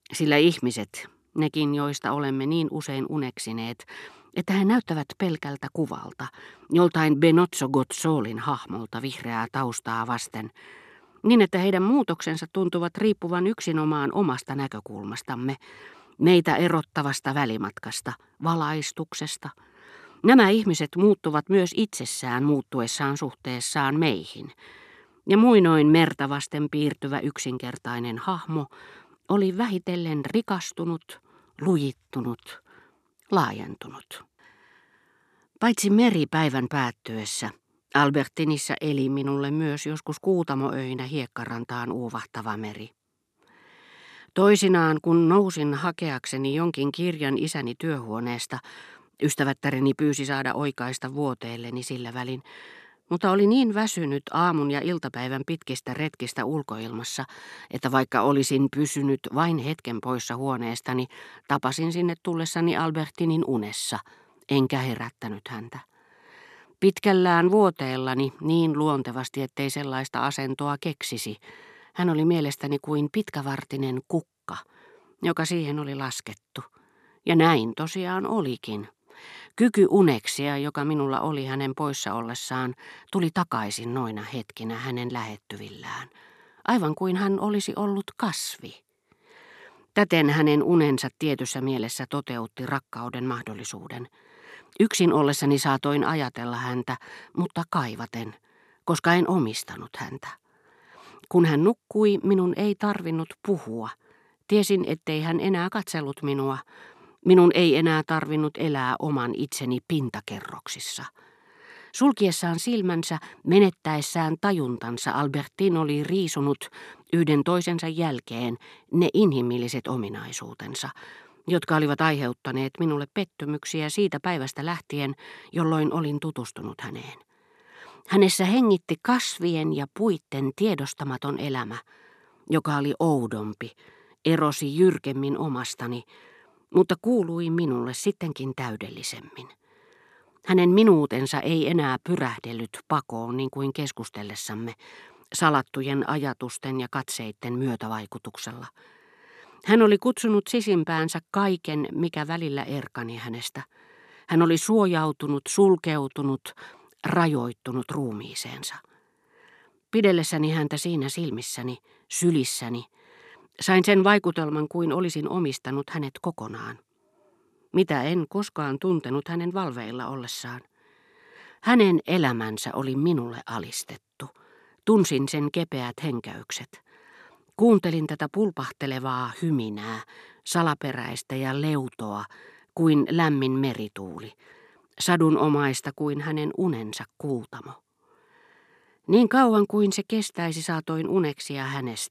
Sillä ihmiset, nekin joista olemme niin usein uneksineet, että he näyttävät pelkältä kuvalta, joltain Benozzo Godzolin hahmolta vihreää taustaa vasten, niin että heidän muutoksensa tuntuvat riippuvan yksinomaan omasta näkökulmastamme, meitä erottavasta välimatkasta, valaistuksesta, Nämä ihmiset muuttuvat myös itsessään muuttuessaan suhteessaan meihin. Ja muinoin mertavasten piirtyvä yksinkertainen hahmo oli vähitellen rikastunut, lujittunut, laajentunut. Paitsi meri päivän päättyessä, Albertinissa eli minulle myös joskus kuutamoöinä hiekkarantaan uuvahtava meri. Toisinaan, kun nousin hakeakseni jonkin kirjan isäni työhuoneesta, Ystävättäreni pyysi saada oikaista vuoteelleni sillä välin, mutta oli niin väsynyt aamun ja iltapäivän pitkistä retkistä ulkoilmassa, että vaikka olisin pysynyt vain hetken poissa huoneestani, tapasin sinne tullessani Albertinin unessa, enkä herättänyt häntä. Pitkällään vuoteellani niin luontevasti, ettei sellaista asentoa keksisi. Hän oli mielestäni kuin pitkävartinen kukka, joka siihen oli laskettu. Ja näin tosiaan olikin, Kyky uneksia, joka minulla oli hänen poissa ollessaan, tuli takaisin noina hetkinä hänen lähettyvillään. Aivan kuin hän olisi ollut kasvi. Täten hänen unensa tietyssä mielessä toteutti rakkauden mahdollisuuden. Yksin ollessani saatoin ajatella häntä, mutta kaivaten, koska en omistanut häntä. Kun hän nukkui, minun ei tarvinnut puhua. Tiesin, ettei hän enää katsellut minua, Minun ei enää tarvinnut elää oman itseni pintakerroksissa. Sulkiessaan silmänsä, menettäessään tajuntansa, Albertin oli riisunut yhden toisensa jälkeen ne inhimilliset ominaisuutensa, jotka olivat aiheuttaneet minulle pettymyksiä siitä päivästä lähtien, jolloin olin tutustunut häneen. Hänessä hengitti kasvien ja puitten tiedostamaton elämä, joka oli oudompi, erosi jyrkemmin omastani mutta kuului minulle sittenkin täydellisemmin. Hänen minuutensa ei enää pyrähdellyt pakoon niin kuin keskustellessamme salattujen ajatusten ja katseiden myötävaikutuksella. Hän oli kutsunut sisimpäänsä kaiken, mikä välillä erkani hänestä. Hän oli suojautunut, sulkeutunut, rajoittunut ruumiiseensa. Pidellessäni häntä siinä silmissäni, sylissäni, Sain sen vaikutelman, kuin olisin omistanut hänet kokonaan. Mitä en koskaan tuntenut hänen valveilla ollessaan. Hänen elämänsä oli minulle alistettu. Tunsin sen kepeät henkäykset. Kuuntelin tätä pulpahtelevaa hyminää, salaperäistä ja leutoa, kuin lämmin merituuli. Sadun omaista kuin hänen unensa kuutamo. Niin kauan kuin se kestäisi saatoin uneksia